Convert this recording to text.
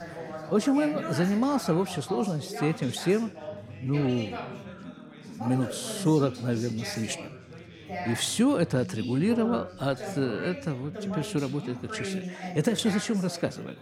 В общем, он занимался в общей сложности этим всем, ну, минут сорок, наверное, с лишним. И все это отрегулировал, от это вот теперь все работает как часы. Это я все зачем рассказываю?